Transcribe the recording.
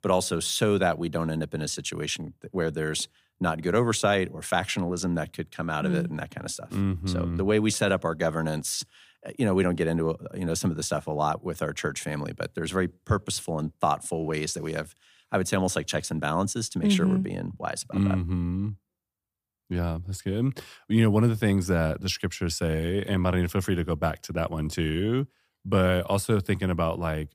but also so that we don't end up in a situation where there's not good oversight or factionalism that could come out of it and that kind of stuff mm-hmm. so the way we set up our governance you know we don't get into you know some of the stuff a lot with our church family but there's very purposeful and thoughtful ways that we have I would say almost like checks and balances to make mm-hmm. sure we're being wise about mm-hmm. that. Yeah, that's good. You know, one of the things that the scriptures say, and Marina, feel free to go back to that one too, but also thinking about like